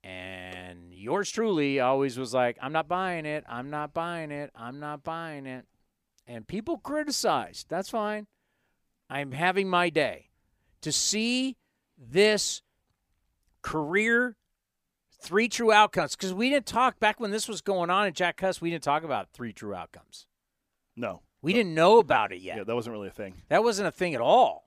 And yours truly always was like, I'm not buying it. I'm not buying it. I'm not buying it. And people criticized. That's fine. I'm having my day. To see this career three true outcomes cuz we didn't talk back when this was going on at Jack Cuss we didn't talk about three true outcomes no we no. didn't know about it yet yeah that wasn't really a thing that wasn't a thing at all